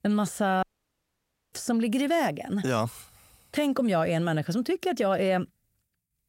massa som ligger i vägen. Ja. Tänk om jag är en människa som tycker att jag är